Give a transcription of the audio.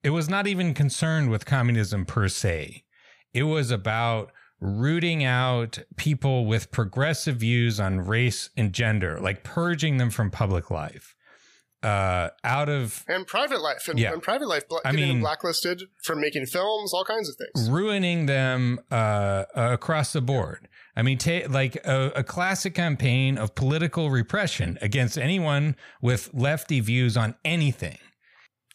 It was not even concerned with communism per se. It was about rooting out people with progressive views on race and gender, like purging them from public life. Uh, out of and private life and, yeah. and private life, getting I mean, them blacklisted from making films, all kinds of things, ruining them, uh, across the board. I mean, t- like a, a classic campaign of political repression against anyone with lefty views on anything,